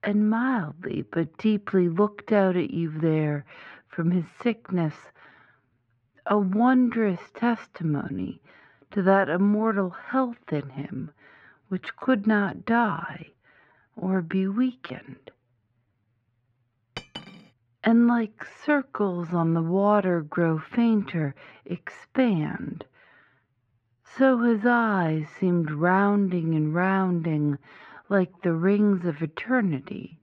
and mildly but deeply looked out at you there from his sickness, a wondrous testimony to that immortal health in him which could not die or be weakened. And like circles on the water grow fainter, expand, so his eyes seemed rounding and rounding like the rings of eternity